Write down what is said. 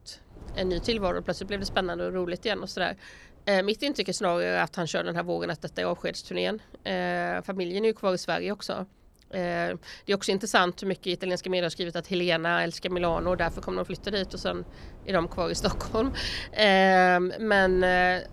en ny tillvaro och plötsligt blev det spännande och roligt igen. Och så där. Eh, mitt intryck är snarare att han kör den här våren, att detta är avskedsturnén. Eh, familjen är ju kvar i Sverige också. Det är också intressant hur mycket italienska medier har skrivit att Helena älskar Milano och därför kommer de flytta dit och sen är de kvar i Stockholm. Men